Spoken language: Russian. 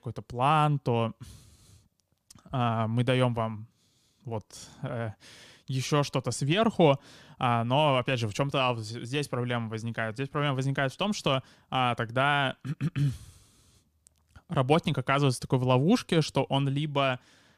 какой-то план то мы даем вам вот еще что-то сверху, но, опять же, в чем-то а здесь проблема возникает. Здесь проблема возникает в том, что а, тогда работник оказывается такой в ловушке, что он либо